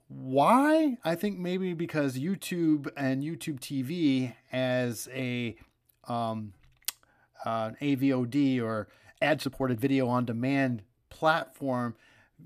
why I think maybe because YouTube and YouTube TV as a um, uh, AVOD or ad supported video on demand platform